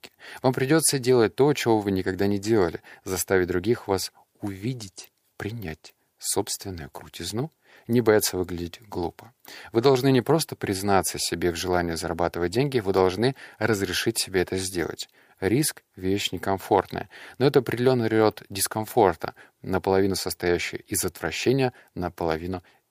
Вам придется делать то, чего вы никогда не делали, заставить других вас увидеть, принять собственную крутизну, не бояться выглядеть глупо. Вы должны не просто признаться себе в желании зарабатывать деньги, вы должны разрешить себе это сделать. Риск – вещь некомфортная. Но это определенный ряд дискомфорта, наполовину состоящий из отвращения, наполовину